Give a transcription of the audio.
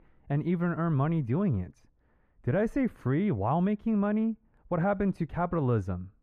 and even earn money doing it. Did I say free while making money? What happened to capitalism?